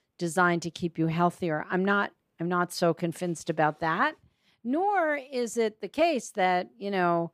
designed to keep you healthier. I'm not I'm not so convinced about that. Nor is it the case that, you know,